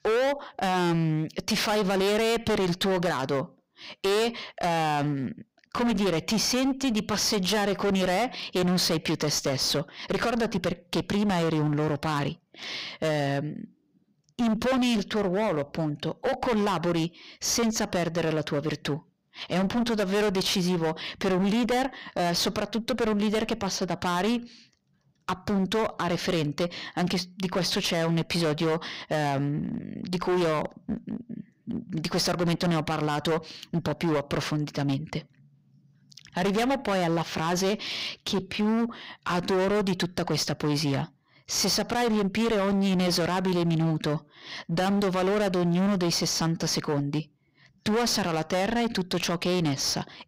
o ehm, ti fai valere per il tuo grado e, ehm, come dire, ti senti di passeggiare con i re e non sei più te stesso. Ricordati perché prima eri un loro pari. Eh, imponi il tuo ruolo appunto o collabori senza perdere la tua virtù. È un punto davvero decisivo per un leader, eh, soprattutto per un leader che passa da pari appunto a referente. Anche di questo c'è un episodio ehm, di cui ho, di questo argomento ne ho parlato un po' più approfonditamente. Arriviamo poi alla frase che più adoro di tutta questa poesia. Se saprai riempire ogni inesorabile minuto, dando valore ad ognuno dei 60 secondi, tua sarà la terra e tutto ciò che è in essa